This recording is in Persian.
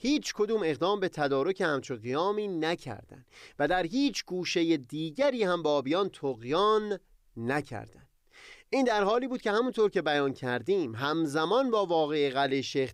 هیچ کدوم اقدام به تدارک همچو قیامی نکردند و در هیچ گوشه دیگری هم بابیان تقیان نکردند این در حالی بود که همونطور که بیان کردیم همزمان با واقع قلعه شیخ